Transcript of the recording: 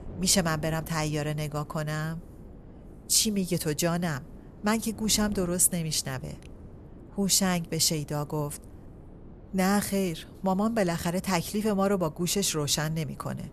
میشه من برم تیاره نگاه کنم؟ چی میگه تو جانم؟ من که گوشم درست نمیشنوه. هوشنگ به شیدا گفت. نه خیر، مامان بالاخره تکلیف ما رو با گوشش روشن نمیکنه.